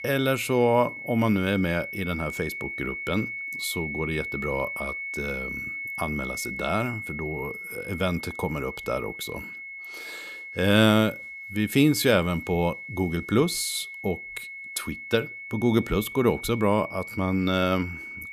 eller så om man nu är med i den här Facebookgruppen så går det jättebra att anmäla sig där för då eventet kommer upp där också. Eh, vi finns ju även på Google Plus och Twitter. På Google Plus går det också bra att man eh,